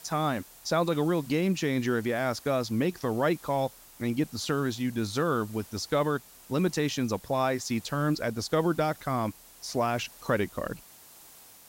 time sounds like a real game changer. If you ask us, make the right call and get the service you deserve with discover limitations, apply, see terms at discover.com slash credit card.